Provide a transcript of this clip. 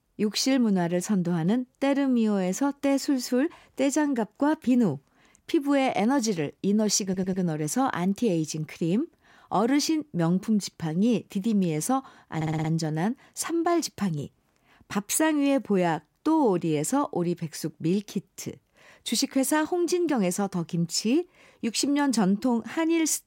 욕실 문화를 선도하는 떼르미오에서 떼술술 떼장갑과 비누 피부에 에너지를 이너 시그널에서 안티에이징 크림 어르신 명품 지팡이 디디미에서 안전한 산발 지팡이 밥상위의 보약 또오리에서 오리백숙 밀키트. 주식회사 홍진경에서 더김치. 60년 전통 한일